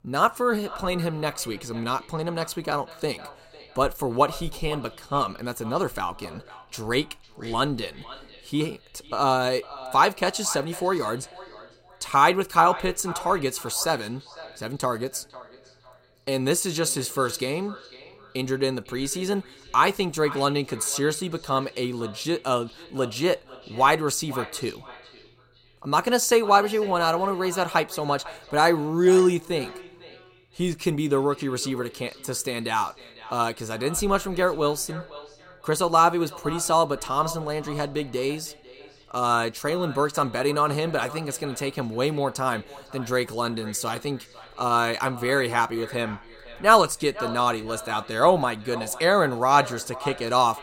not for playing him next week because I'm not playing him next week, I don't think, but for what he can become, and that's another Falcon, Drake London. He, uh, five catches, seventy-four yards, tied with Kyle Pitts and targets for seven, seven targets, and this is just his first game. Injured in the preseason, I think Drake London could seriously become a legit, a legit wide receiver too. I'm not gonna say wide receiver one. I don't want to raise that hype so much, but I really think he can be the rookie receiver to can to stand out. Uh, because I didn't see much from Garrett Wilson. Chris Olavi was pretty solid, but Thomas and Landry had big days. Uh, Traylon Burks, I'm betting on him, but I think it's going to take him way more time than Drake London. So I think uh, I'm very happy with him. Now let's get the naughty list out there. Oh my goodness, Aaron Rodgers to kick it off.